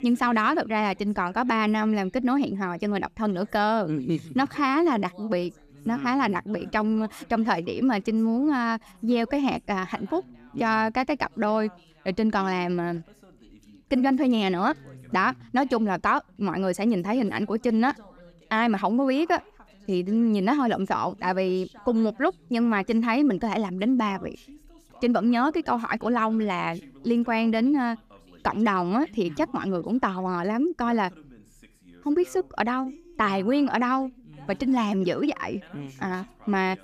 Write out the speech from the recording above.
nhưng sau đó thực ra là trinh còn có 3 năm làm kết nối hẹn hò cho người độc thân nữa cơ nó khá là đặc biệt nó khá là đặc biệt trong trong thời điểm mà Trinh muốn uh, gieo cái hạt uh, hạnh phúc cho cái cái cặp đôi để Trinh còn làm uh, kinh doanh thuê nhà nữa. Đó, nói chung là có mọi người sẽ nhìn thấy hình ảnh của Trinh á, ai mà không có biết á thì nhìn nó hơi lộn xộn tại vì cùng một lúc nhưng mà Trinh thấy mình có thể làm đến ba việc. Trinh vẫn nhớ cái câu hỏi của Long là liên quan đến uh, cộng đồng á thì chắc mọi người cũng tò mò lắm coi là không biết sức ở đâu tài nguyên ở đâu Và trinh làm dữ vậy à mà